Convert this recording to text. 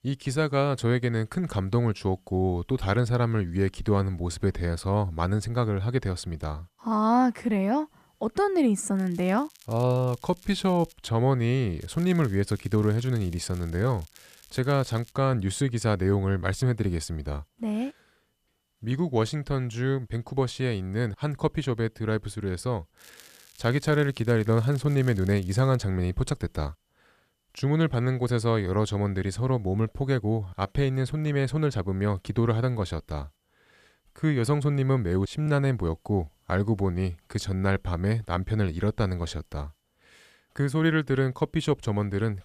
이 기사가 저에게는 큰 감동을 주었고 또 다른 사람을 위해 기도하는 모습에 대해서 많은 생각을 하게 되었습니다. 아 그래요? 어떤 일이 있었는데요? 아 커피숍 점원이 손님을 위해서 기도를 해주는 일이 있었는데요. 제가 잠깐 뉴스 기사 내용을 말씀해드리겠습니다. 네. 미국 워싱턴주 밴쿠버시에 있는 한 커피숍의 드라이브스루에서 자기 차례를 기다리던 한 손님의 눈에 이상한 장면이 포착됐다. 주문을 받는 곳에서 여러 점원들이 서로 몸을 포개고 앞에 있는 손님의 손을 잡으며 기도를 하던 것이었다. 그 여성 손님은 매우 심란해 보였고 알고 보니 그 전날 밤에 남편을 잃었다는 것이었다. 그 소리를 들은 커피숍 점원들은